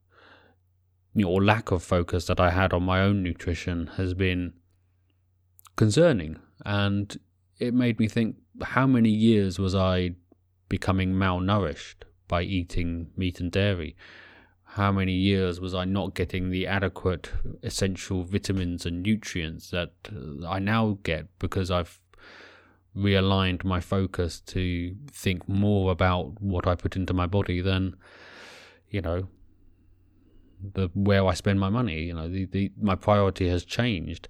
you know, lack of focus that I had on my own nutrition has been concerning. And it made me think, how many years was I? Becoming malnourished by eating meat and dairy? How many years was I not getting the adequate essential vitamins and nutrients that I now get because I've realigned my focus to think more about what I put into my body than, you know. The, where I spend my money you know the, the my priority has changed